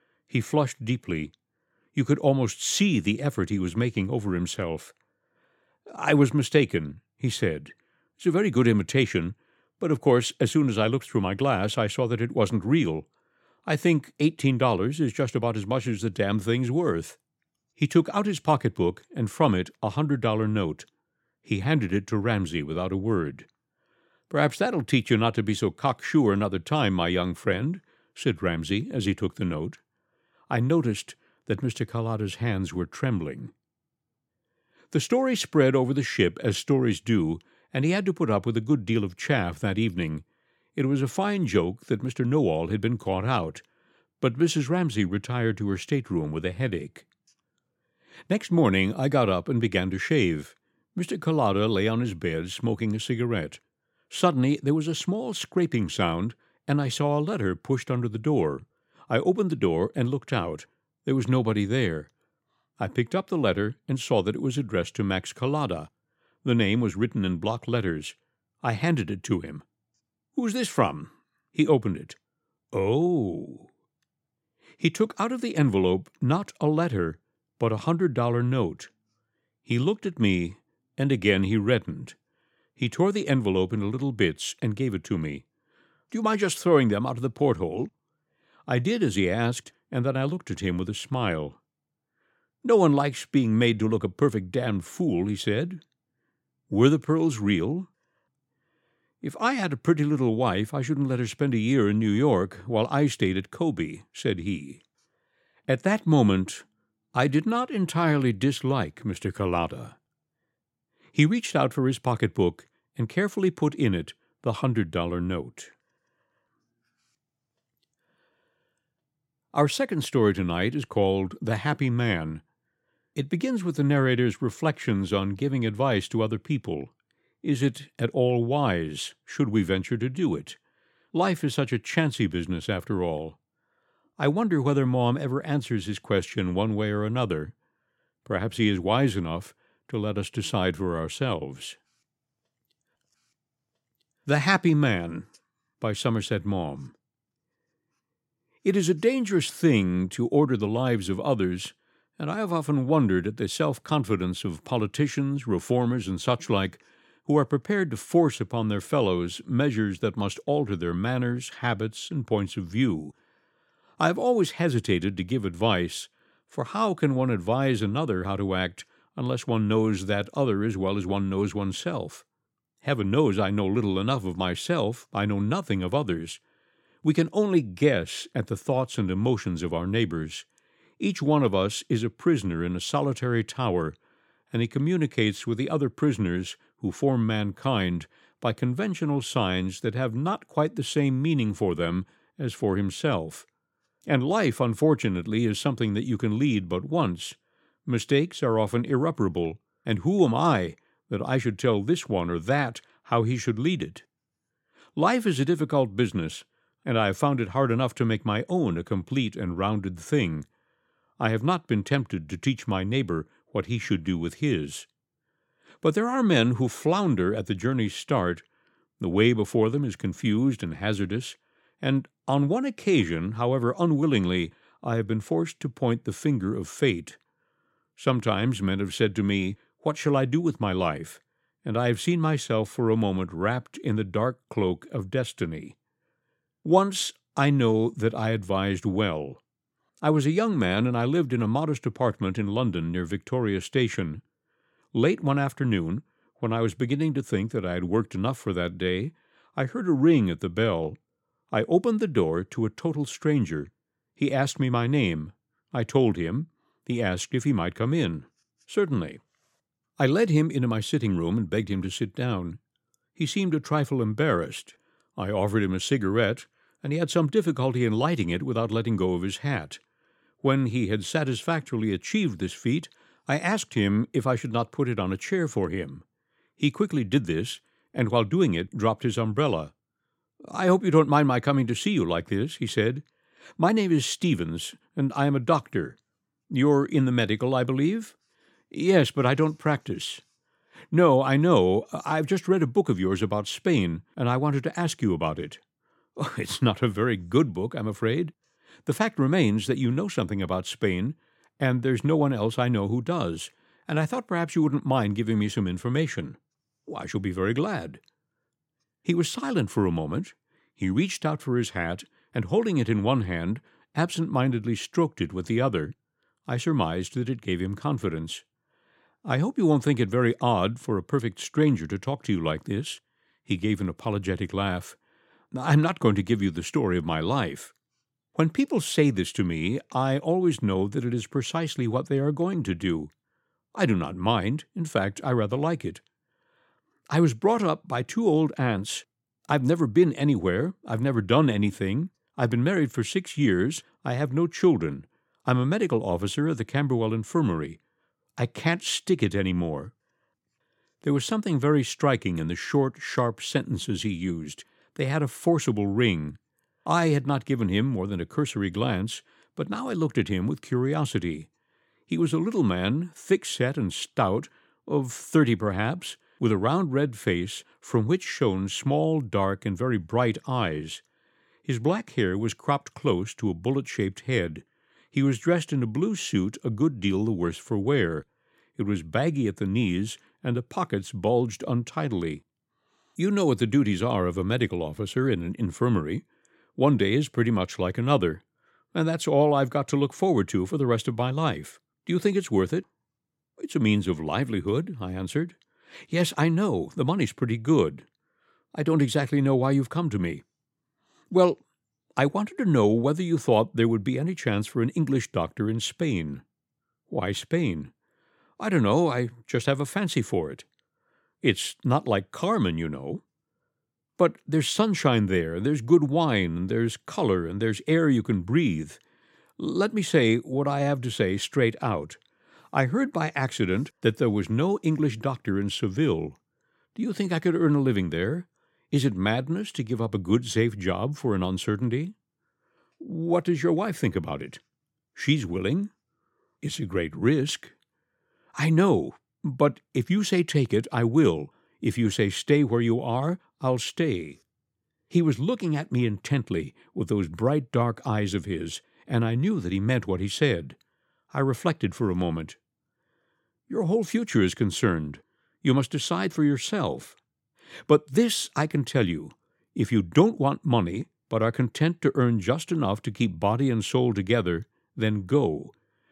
he flushed deeply you could almost see the effort he was making over himself i was mistaken he said it's a very good imitation but of course as soon as i looked through my glass i saw that it wasn't real i think 18 dollars is just about as much as the damn thing's worth he took out his pocketbook and from it a 100 dollar note he handed it to ramsay without a word Perhaps that'll teach you not to be so cocksure another time, my young friend said Ramsay, as he took the note. I noticed that Mr. Calada's hands were trembling. The story spread over the ship as stories do, and he had to put up with a good deal of chaff that evening. It was a fine joke that Mr. Noall had been caught out, but Mrs. Ramsay retired to her stateroom with a headache. next morning. I got up and began to shave. Mr. Calada lay on his bed, smoking a cigarette. Suddenly there was a small scraping sound, and I saw a letter pushed under the door. I opened the door and looked out. There was nobody there. I picked up the letter and saw that it was addressed to Max Calada. The name was written in block letters. I handed it to him. Who's this from? He opened it. Oh. He took out of the envelope not a letter, but a hundred dollar note. He looked at me, and again he reddened he tore the envelope into little bits and gave it to me do you mind just throwing them out of the porthole i did as he asked and then i looked at him with a smile no one likes being made to look a perfect damn fool he said. were the pearls real if i had a pretty little wife i shouldn't let her spend a year in new york while i stayed at kobe said he at that moment i did not entirely dislike mister carlotta. He reached out for his pocketbook and carefully put in it the 100 dollar note Our second story tonight is called The Happy Man it begins with the narrator's reflections on giving advice to other people is it at all wise should we venture to do it life is such a chancy business after all i wonder whether mom ever answers his question one way or another perhaps he is wise enough to let us decide for ourselves. The Happy Man by Somerset Maugham. It is a dangerous thing to order the lives of others, and I have often wondered at the self confidence of politicians, reformers, and such like, who are prepared to force upon their fellows measures that must alter their manners, habits, and points of view. I have always hesitated to give advice, for how can one advise another how to act? Unless one knows that other as well as one knows oneself. Heaven knows I know little enough of myself, I know nothing of others. We can only guess at the thoughts and emotions of our neighbors. Each one of us is a prisoner in a solitary tower, and he communicates with the other prisoners who form mankind by conventional signs that have not quite the same meaning for them as for himself. And life, unfortunately, is something that you can lead but once. Mistakes are often irreparable, and who am I that I should tell this one or that how he should lead it? Life is a difficult business, and I have found it hard enough to make my own a complete and rounded thing. I have not been tempted to teach my neighbor what he should do with his. But there are men who flounder at the journey's start, the way before them is confused and hazardous, and on one occasion, however unwillingly, I have been forced to point the finger of fate sometimes men have said to me what shall i do with my life and i have seen myself for a moment wrapped in the dark cloak of destiny once i know that i advised well. i was a young man and i lived in a modest apartment in london near victoria station late one afternoon when i was beginning to think that i had worked enough for that day i heard a ring at the bell i opened the door to a total stranger he asked me my name i told him. He asked if he might come in. Certainly. I led him into my sitting room and begged him to sit down. He seemed a trifle embarrassed. I offered him a cigarette, and he had some difficulty in lighting it without letting go of his hat. When he had satisfactorily achieved this feat, I asked him if I should not put it on a chair for him. He quickly did this, and while doing it, dropped his umbrella. I hope you don't mind my coming to see you like this, he said. My name is Stevens, and I am a doctor. You're in the medical, I believe? Yes, but I don't practice. No, I know. I've just read a book of yours about Spain, and I wanted to ask you about it. Oh, it's not a very good book, I'm afraid. The fact remains that you know something about Spain, and there's no one else I know who does, and I thought perhaps you wouldn't mind giving me some information. Well, I shall be very glad. He was silent for a moment. He reached out for his hat, and holding it in one hand, absent mindedly stroked it with the other. I surmised that it gave him confidence i hope you won't think it very odd for a perfect stranger to talk to you like this he gave an apologetic laugh i'm not going to give you the story of my life when people say this to me i always know that it is precisely what they are going to do i do not mind in fact i rather like it i was brought up by two old aunts i've never been anywhere i've never done anything i've been married for 6 years i have no children I'm a medical officer at the Camberwell Infirmary. I can't stick it any more." There was something very striking in the short, sharp sentences he used. They had a forcible ring. I had not given him more than a cursory glance, but now I looked at him with curiosity. He was a little man, thick set and stout, of thirty perhaps, with a round red face from which shone small, dark, and very bright eyes. His black hair was cropped close to a bullet shaped head. He was dressed in a blue suit a good deal the worse for wear it was baggy at the knees and the pockets bulged untidily you know what the duties are of a medical officer in an infirmary one day is pretty much like another and that's all i've got to look forward to for the rest of my life do you think it's worth it it's a means of livelihood i answered yes i know the money's pretty good i don't exactly know why you've come to me well i wanted to know whether you thought there would be any chance for an english doctor in spain why spain i don't know i just have a fancy for it it's not like carmen you know. but there's sunshine there and there's good wine and there's colour and there's air you can breathe let me say what i have to say straight out i heard by accident that there was no english doctor in seville do you think i could earn a living there. Is it madness to give up a good, safe job for an uncertainty? What does your wife think about it? She's willing. It's a great risk. I know, but if you say take it, I will. If you say stay where you are, I'll stay. He was looking at me intently with those bright, dark eyes of his, and I knew that he meant what he said. I reflected for a moment. Your whole future is concerned. You must decide for yourself. But this I can tell you, if you don't want money but are content to earn just enough to keep body and soul together, then go,